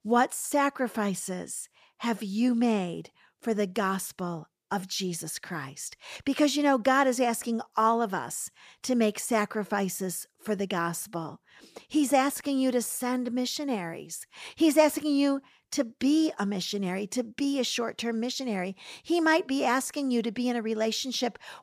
what sacrifices have you made for the gospel of Jesus Christ. Because you know, God is asking all of us to make sacrifices for the gospel. He's asking you to send missionaries. He's asking you to be a missionary, to be a short term missionary. He might be asking you to be in a relationship